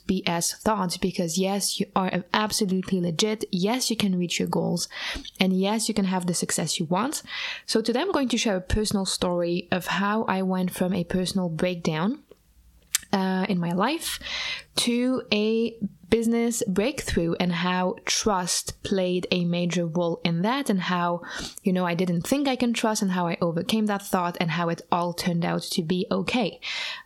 BS thoughts because yes, you are absolutely legit. Yes, you can reach your goals, and yes, you can have the success you want. So today I'm going to share a personal story of how I went from a personal breakdown uh, in my life to a Business breakthrough and how trust played a major role in that, and how you know I didn't think I can trust, and how I overcame that thought, and how it all turned out to be okay. Uh,